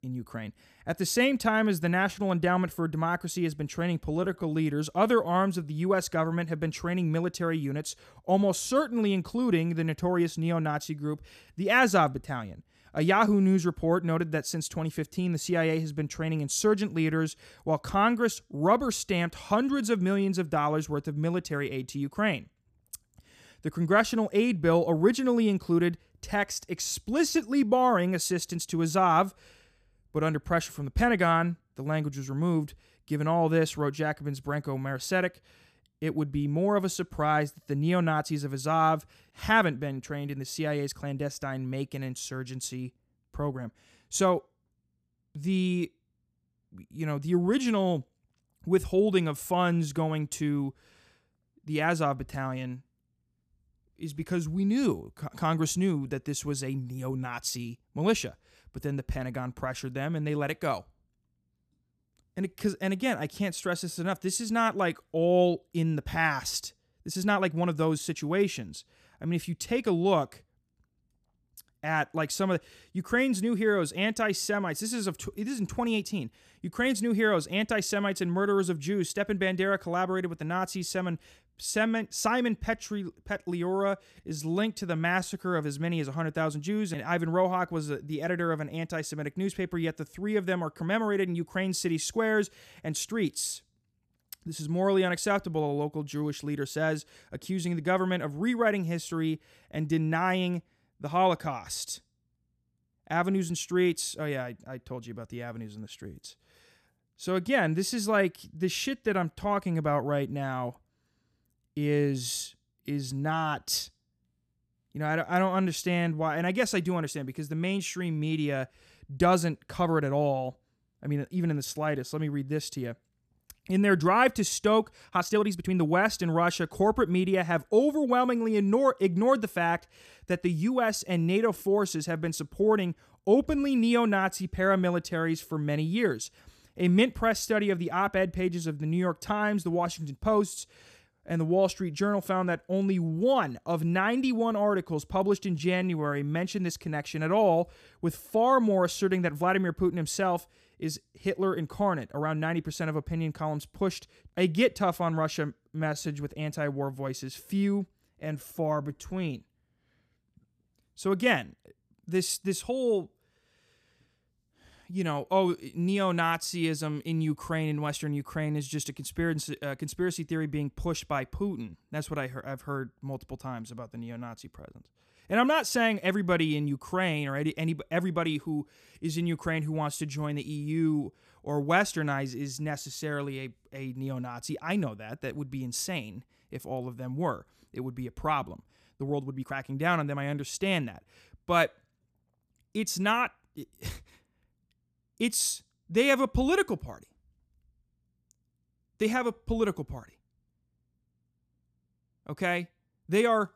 in Ukraine. At the same time as the National Endowment for Democracy has been training political leaders, other arms of the U.S. government have been training military units, almost certainly including the notorious neo Nazi group, the Azov Battalion. A Yahoo News report noted that since 2015, the CIA has been training insurgent leaders while Congress rubber stamped hundreds of millions of dollars worth of military aid to Ukraine. The Congressional Aid Bill originally included text explicitly barring assistance to azov but under pressure from the pentagon the language was removed given all this wrote jacobin's branko Maricetic, it would be more of a surprise that the neo-nazis of azov haven't been trained in the cia's clandestine make and insurgency program so the you know the original withholding of funds going to the azov battalion is because we knew co- Congress knew that this was a neo-Nazi militia, but then the Pentagon pressured them and they let it go. And it, cause, and again, I can't stress this enough: this is not like all in the past. This is not like one of those situations. I mean, if you take a look at like some of the, Ukraine's new heroes, anti-Semites. This is of it is in 2018. Ukraine's new heroes, anti-Semites and murderers of Jews. Stepan Bandera collaborated with the Nazis. Semin- Simon Petri Petliura is linked to the massacre of as many as 100,000 Jews, and Ivan Rohak was the editor of an anti Semitic newspaper, yet the three of them are commemorated in Ukraine's city squares and streets. This is morally unacceptable, a local Jewish leader says, accusing the government of rewriting history and denying the Holocaust. Avenues and streets. Oh, yeah, I, I told you about the avenues and the streets. So, again, this is like the shit that I'm talking about right now is is not you know I don't, I don't understand why and i guess i do understand because the mainstream media doesn't cover it at all i mean even in the slightest let me read this to you in their drive to stoke hostilities between the west and russia corporate media have overwhelmingly ignore, ignored the fact that the us and nato forces have been supporting openly neo-nazi paramilitaries for many years a mint press study of the op-ed pages of the new york times the washington post and the wall street journal found that only 1 of 91 articles published in january mentioned this connection at all with far more asserting that vladimir putin himself is hitler incarnate around 90% of opinion columns pushed a get tough on russia message with anti war voices few and far between so again this this whole you know, oh, neo-Nazism in Ukraine, in Western Ukraine, is just a conspiracy uh, conspiracy theory being pushed by Putin. That's what I he- I've heard multiple times about the neo-Nazi presence. And I'm not saying everybody in Ukraine, or any, everybody who is in Ukraine who wants to join the EU or westernize is necessarily a, a neo-Nazi. I know that. That would be insane if all of them were. It would be a problem. The world would be cracking down on them. I understand that. But it's not... It, It's. They have a political party. They have a political party. Okay. They are